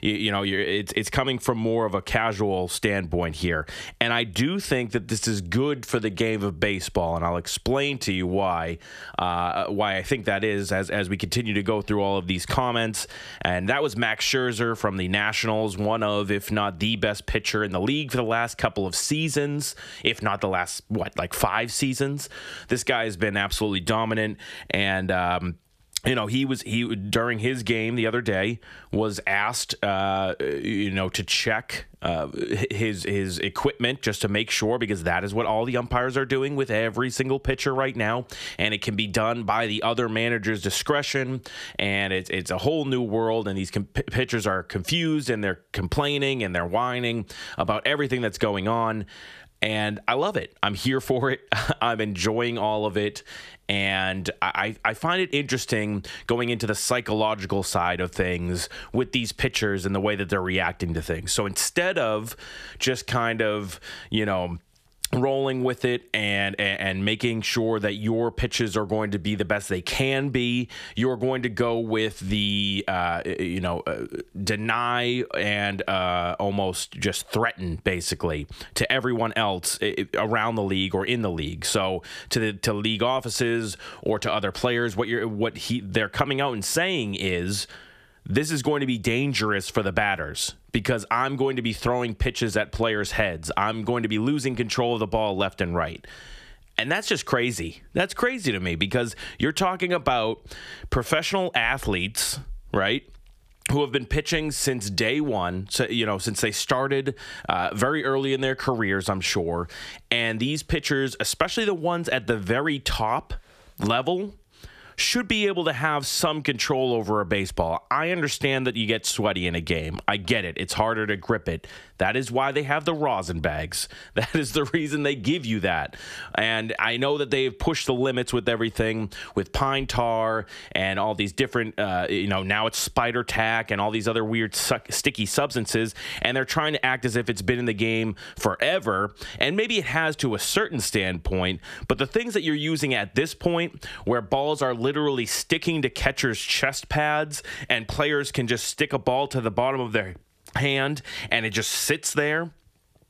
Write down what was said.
you, you know, you're it's it's coming from more of a casual standpoint here. And I do think that this is good for the game of baseball, and I'll explain to you why. Uh, why I think that is as, as we continue to go through all of these comments, and that was Max Scherzer from the Nationals, one of if not the best pitcher in the league for the last couple of seasons, if not the last what like five seasons. This guy has been absolutely dominant, and um, you know he was he during his game the other day was asked uh, you know to check. Uh, his his equipment just to make sure because that is what all the umpires are doing with every single pitcher right now and it can be done by the other manager's discretion and it's, it's a whole new world and these comp- pitchers are confused and they're complaining and they're whining about everything that's going on and I love it I'm here for it I'm enjoying all of it and I, I find it interesting going into the psychological side of things with these pictures and the way that they're reacting to things so instead of just kind of you know Rolling with it and, and and making sure that your pitches are going to be the best they can be. You're going to go with the uh, you know deny and uh, almost just threaten basically to everyone else around the league or in the league. So to the, to league offices or to other players, what you're what he, they're coming out and saying is this is going to be dangerous for the batters because i'm going to be throwing pitches at players' heads i'm going to be losing control of the ball left and right and that's just crazy that's crazy to me because you're talking about professional athletes right who have been pitching since day one so you know since they started uh, very early in their careers i'm sure and these pitchers especially the ones at the very top level should be able to have some control over a baseball. I understand that you get sweaty in a game. I get it. It's harder to grip it. That is why they have the rosin bags, that is the reason they give you that. And I know that they've pushed the limits with everything with pine tar and all these different, uh, you know, now it's spider tack and all these other weird, su- sticky substances. And they're trying to act as if it's been in the game forever. And maybe it has to a certain standpoint. But the things that you're using at this point, where balls are literally sticking to catchers' chest pads, and players can just stick a ball to the bottom of their hand and it just sits there.